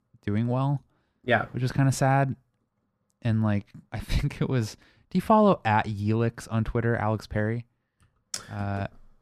doing well. Yeah. Which is kind of sad and like I think it was you follow at Yelix on Twitter Alex Perry